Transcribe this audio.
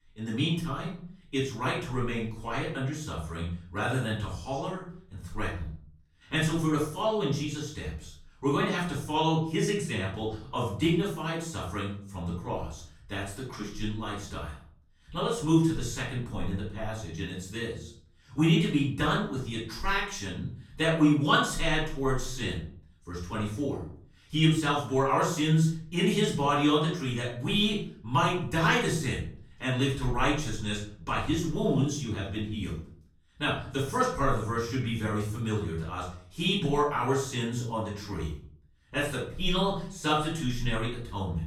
In the meantime, it's right to remain quiet under suffering rather than to holler and threaten. And so, for to follow in Jesus' steps, we're going to have to follow His example of dignified suffering from the cross. That's the Christian lifestyle. Now, let's move to the second point in the passage, and it's this. We need to be done with the attraction that we once had towards sin. Verse 24. He himself bore our sins in his body on the tree that we might die to sin and live to righteousness by his wounds you have been healed. Now, the first part of the verse should be very familiar to us. He bore our sins on the tree. That's the penal substitutionary